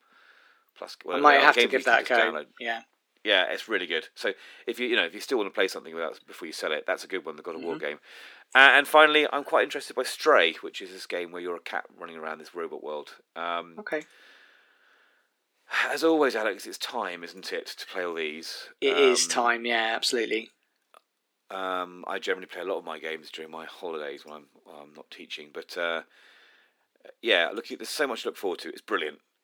PlayStation Now or PlayStation yeah. Plus. Well, I might well, have to give that a Yeah, yeah, it's really good. So if you, you know, if you still want to play something before you sell it, that's a good one—the God of mm-hmm. War game. Uh, and finally, I'm quite interested by Stray, which is this game where you're a cat running around this robot world. um Okay. As always, Alex, it's time, isn't it, to play all these? It um, is time. Yeah, absolutely. Um, I generally play a lot of my games during my holidays when I'm when I'm not teaching. But uh, yeah, look, there's so much to look forward to. It's brilliant.